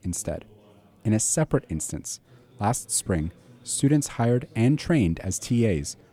instead. In a separate instance, last spring, students hired and trained as TAs